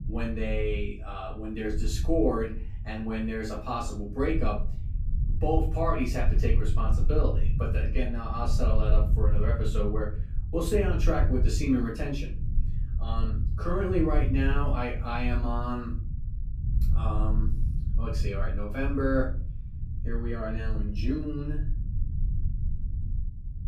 when they uh, when there's discord and when there's a possible breakup. Both parties have to take responsibility. But the, again, I'll settle that up for another episode where we'll stay on track with the semen retention. Um, currently, right now, I I am on. Um, let's see. All right, November. Here we are now in June.